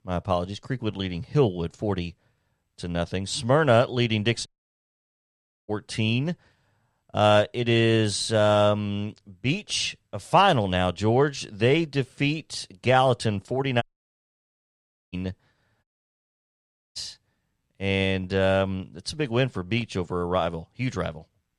my apologies, creekwood leading hillwood 40 to nothing. smyrna leading dixon 14. Uh, it is um, beach a final now, george. they defeat gallatin 49-17 uh, and um, it's a big win for beach over a rival. huge rival.